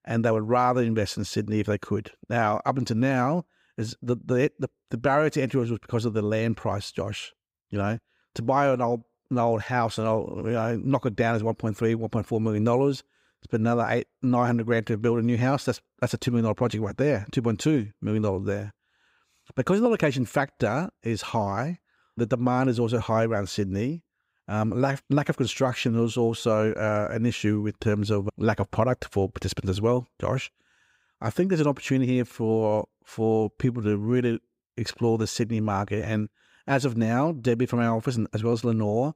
And they would rather invest in Sydney if they could. Now, up until now, is the, the, the barrier to entry was because of the land price, Josh. you know To buy an old, an old house and you know, knock it down is 1.3, 1.4 million dollars, spend another eight, 900 grand to build a new house. That's, that's a two million dollar project right there, 2.2 million dollars there. Because the location factor is high, the demand is also high around Sydney. Um, lack, lack of construction was also uh, an issue with terms of lack of product for participants as well, Josh. I think there's an opportunity here for for people to really explore the Sydney market. And as of now, Debbie from our office and as well as Lenore,